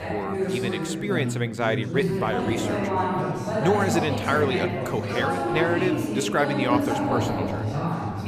or even experience of anxiety written by a researcher, nor is it entirely a coherent narrative describing the author's personal journey.